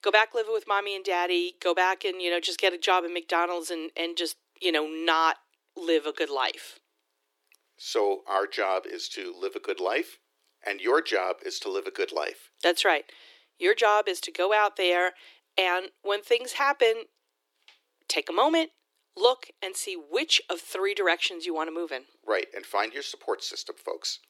Go back, live with mommy and daddy. Go back and, you know, just get a job at McDonald's and and just, you know, not live a good life. So our job is to live a good life and your job is to live a good life. That's right. Your job is to go out there and when things happen, take a moment, look and see which of three directions you want to move in. Right. And find your support system, folks.